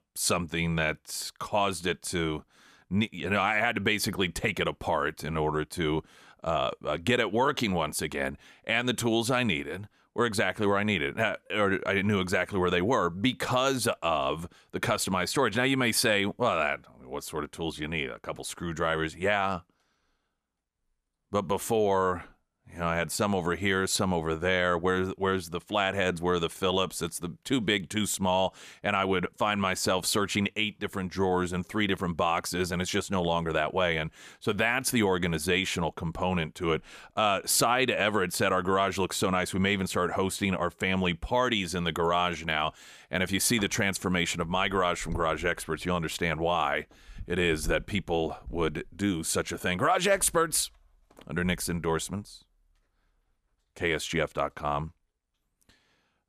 something that caused it to, you know, I had to basically take it apart in order to uh, get it working once again and the tools I needed. Were exactly where I needed, or I knew exactly where they were because of the customized storage. Now you may say, "Well, what sort of tools do you need? A couple screwdrivers, yeah." But before. You know, I had some over here, some over there. Where, where's the flatheads? Where are the Phillips? It's the too big, too small. And I would find myself searching eight different drawers and three different boxes, and it's just no longer that way. And so that's the organizational component to it. Side uh, Everett said, Our garage looks so nice. We may even start hosting our family parties in the garage now. And if you see the transformation of my garage from Garage Experts, you'll understand why it is that people would do such a thing. Garage Experts, under Nick's endorsements. KSGF.com. Uh,